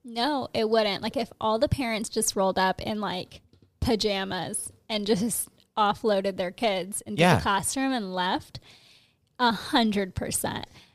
no it wouldn't like if all the parents just rolled up in like pajamas and just offloaded their kids into yeah. the classroom and left a hundred percent.